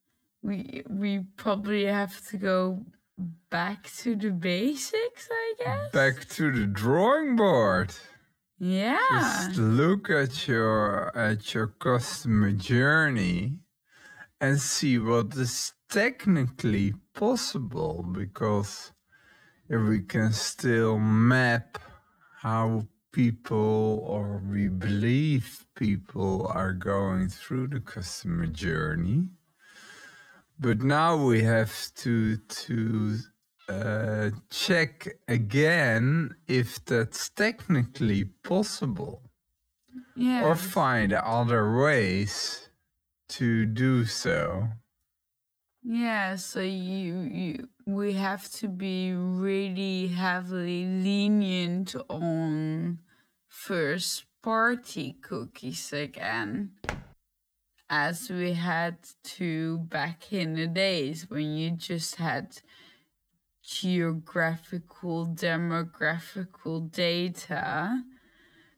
We, we probably have to go back to the basics, I guess. Back to the drawing board. Yeah. Just look at your at your customer journey and see what is technically possible. Because if we can still map how people or we believe people are going through the customer journey, but now we have to to uh, check again if that's technically possible, yeah. or find other ways to do so. Yeah. So you, you we have to be really heavily lenient on first party cookies again. As we had to back in the days when you just had geographical, demographical data